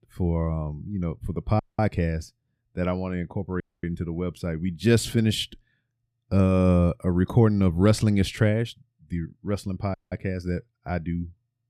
for um, you know for the podcast that I want to incorporate into the website. We just finished uh, a recording of Wrestling is Trash, the wrestling podcast that I do